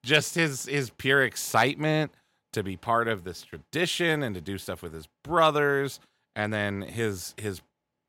just his his pure excitement to be part of this tradition and to do stuff with his brothers and then his his